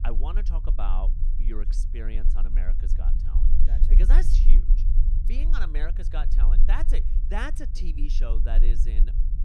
I want to talk about your experience on America's Got Talent gotcha. because that's huge. Being on America's Got Talent—that's a—that's a TV show that is in